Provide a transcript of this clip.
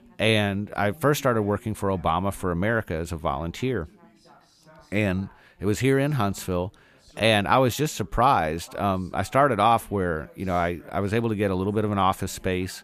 and I first started working for Obama for America as a volunteer. And it was here in Huntsville, and I was just surprised. Um, I started off where, you know, I, I was able to get a little bit of an office space.